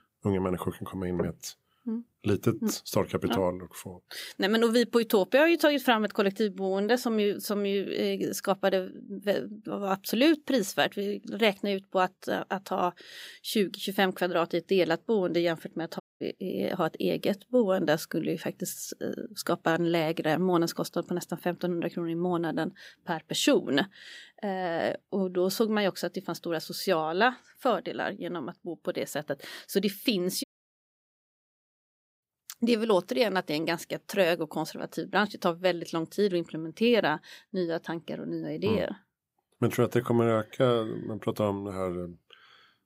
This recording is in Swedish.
unga människor kan komma in med ett mm litet startkapital. Mm, ja. och få. Nej, men och vi på Utopia har ju tagit fram ett kollektivboende som ju, som ju skapade var absolut prisvärt. Vi räknar ut på att, att ha 20-25 kvadrat i ett delat boende jämfört med att ha, det, ha ett eget boende skulle ju faktiskt skapa en lägre månadskostnad på nästan 1500 kronor i månaden per person. Och då såg man ju också att det fanns stora sociala fördelar genom att bo på det sättet. Så det finns ju det är väl återigen att det är en ganska trög och konservativ bransch, det tar väldigt lång tid att implementera nya tankar och nya idéer. Mm. Men tror jag att det kommer öka, man pratar om det här